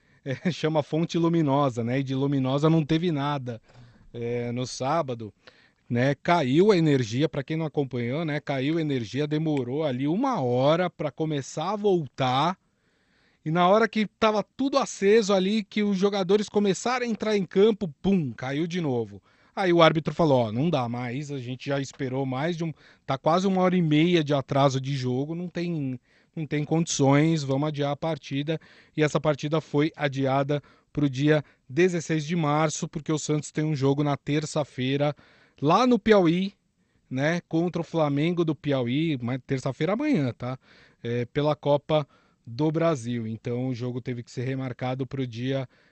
É, chama fonte luminosa, né? E de luminosa não teve nada é, no sábado. Né, caiu a energia, para quem não acompanhou, né, caiu a energia, demorou ali uma hora para começar a voltar e na hora que estava tudo aceso ali, que os jogadores começaram a entrar em campo, pum, caiu de novo. Aí o árbitro falou: ó, não dá mais, a gente já esperou mais de um. tá quase uma hora e meia de atraso de jogo, não tem, não tem condições, vamos adiar a partida. E essa partida foi adiada para o dia 16 de março, porque o Santos tem um jogo na terça-feira lá no Piauí, né, contra o Flamengo do Piauí, terça-feira amanhã, tá, é, pela Copa do Brasil, então o jogo teve que ser remarcado para o dia